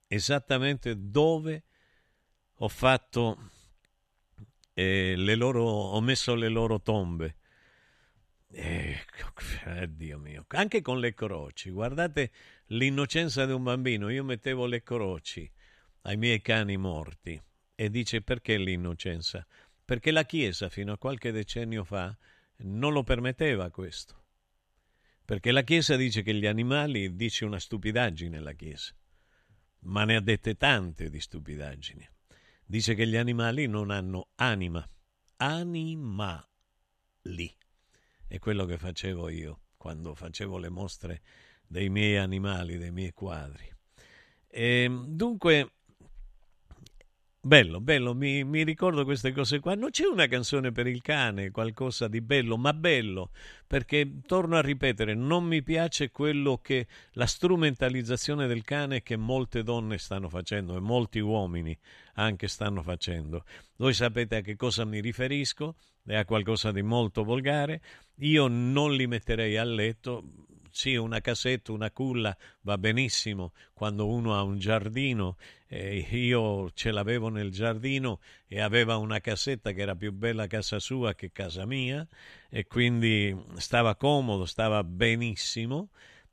esattamente dove ho fatto eh, le loro ho messo le loro tombe e eh, dio mio anche con le croci guardate l'innocenza di un bambino io mettevo le croci ai miei cani morti e dice perché l'innocenza perché la Chiesa fino a qualche decennio fa non lo permetteva questo. Perché la Chiesa dice che gli animali. dice una stupidaggine la Chiesa, ma ne ha dette tante di stupidaggini. Dice che gli animali non hanno anima, anima È quello che facevo io quando facevo le mostre dei miei animali, dei miei quadri. E, dunque. Bello, bello, mi, mi ricordo queste cose qua. Non c'è una canzone per il cane, qualcosa di bello, ma bello, perché, torno a ripetere, non mi piace quello che la strumentalizzazione del cane che molte donne stanno facendo e molti uomini anche stanno facendo. Voi sapete a che cosa mi riferisco, è a qualcosa di molto volgare, io non li metterei a letto. Sì, una casetta, una culla va benissimo quando uno ha un giardino. Eh, io ce l'avevo nel giardino e aveva una casetta che era più bella a casa sua che a casa mia. E quindi stava comodo, stava benissimo.